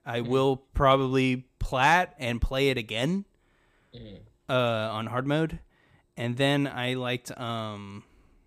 I yeah. will probably plat and play it again, yeah. uh, on hard mode. And then I liked, um,